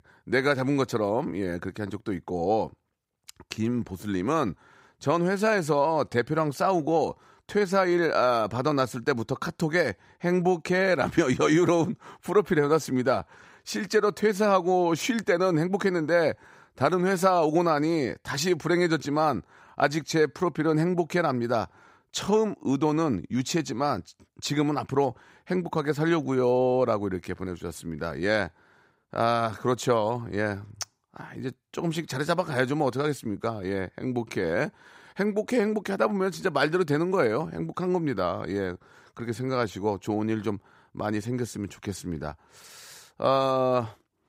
내가 잡은 것처럼 예 그렇게 한 적도 있고. 김보슬님은 전 회사에서 대표랑 싸우고 퇴사일 받아 놨을 때부터 카톡에 행복해라며 여유로운 프로필을 해왔습니다. 실제로 퇴사하고 쉴 때는 행복했는데 다른 회사 오고 나니 다시 불행해졌지만 아직 제 프로필은 행복해랍니다. 처음 의도는 유치했지만 지금은 앞으로 행복하게 살려고요라고 이렇게 보내주셨습니다. 예. 아 그렇죠. 예. 아, 이제 조금씩 자리 잡아 가야죠. 뭐어떻게하겠습니까 예, 행복해. 행복해, 행복해 하다 보면 진짜 말대로 되는 거예요. 행복한 겁니다. 예, 그렇게 생각하시고 좋은 일좀 많이 생겼으면 좋겠습니다. 어,